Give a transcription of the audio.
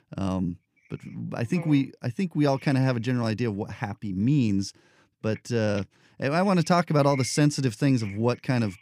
um, but i think yeah. we i think we all kind of have a general idea of what happy means but uh, i want to talk about all the sensitive things of what kind of